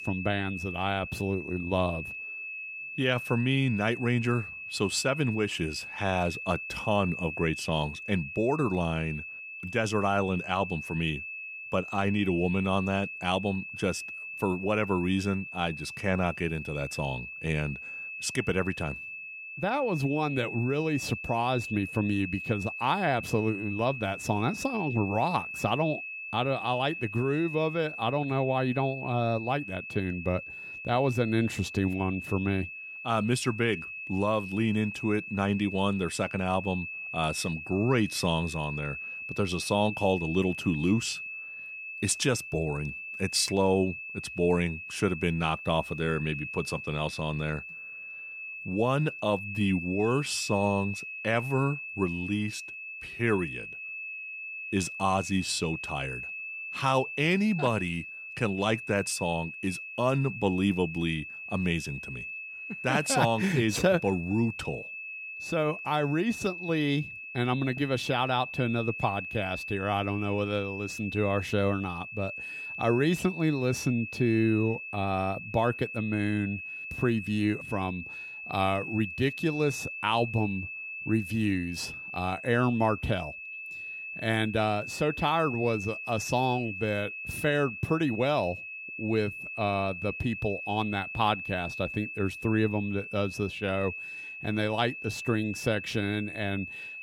from bands that i absolutely love yeah for me night ranger so seven wishes has a ton of great songs and borderline desert island album for me but i need a woman on that album just for whatever reason i just cannot get into that song and skip it every time that was one that really surprised me from you because I absolutely love that song. That song rocks. I don't, I don't, I like the groove of it. I don't know why you don't uh, like that tune, but that was an interesting one for me. Uh, Mr. Big loved Lean Into It 91, their second album. Uh, some great songs on there, but there's a song called A Little Too Loose. It's just boring. It's slow, it's boring. Should have been knocked off of there and maybe put something else on there. One of the worst songs ever released, period, is Ozzy So Tired. How anybody can like that song is unbelievably amazing to me. That song is so, brutal. So I recently, and I'm going to give a shout out to another podcast here. I don't know whether they listen to our show or not, but I recently listened to uh, Bark at the Moon preview from. Uh, ridiculous Album Reviews, uh, Aaron Martell. And uh, So Tired was a song that fared pretty well with uh, the people on that podcast. I think there's three of them that does the show, and they like the string section, and